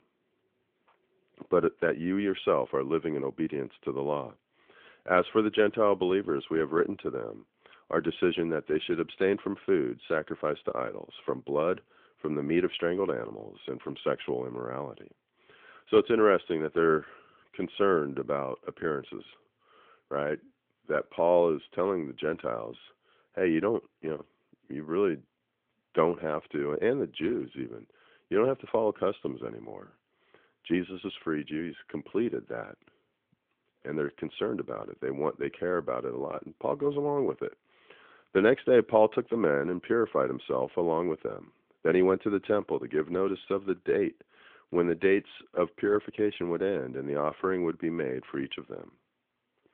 but that you yourself are living in obedience to the law. As for the Gentile believers, we have written to them our decision that they should abstain from food sacrificed to idols, from blood, from the meat of strangled animals, and from sexual immorality. So it's interesting that they're concerned about appearances right that paul is telling the gentiles hey you don't you know you really don't have to and the jews even you don't have to follow customs anymore jesus has freed you he's completed that and they're concerned about it they want they care about it a lot and paul goes along with it the next day paul took the men and purified himself along with them then he went to the temple to give notice of the date when the dates of purification would end and the offering would be made for each of them